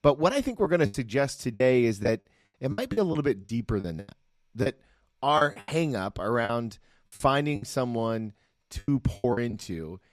But what I think we're going to suggest today is that it might be a little bit deeper than that, that our hang up around finding someone. To pour into